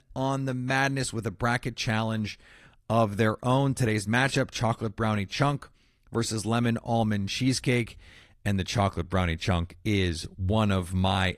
on the madness with a bracket challenge of their own. Today's matchup chocolate brownie chunk versus lemon almond cheesecake. And the chocolate brownie chunk is one of my